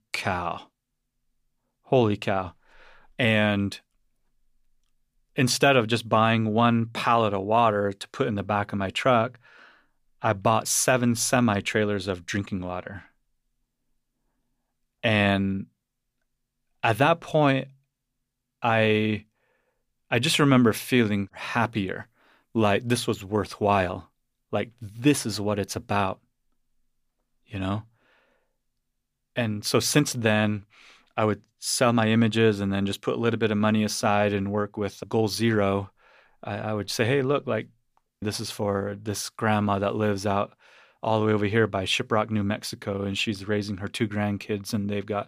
cow holy cow and instead of just buying one pallet of water to put in the back of my truck I bought seven semi trailers of drinking water and at that point I I just remember feeling happier like this was worthwhile like this is what it's about you know and so since then I would Sell my images and then just put a little bit of money aside and work with Goal Zero. I, I would say, hey, look, like this is for this grandma that lives out all the way over here by Shiprock, New Mexico, and she's raising her two grandkids and they've got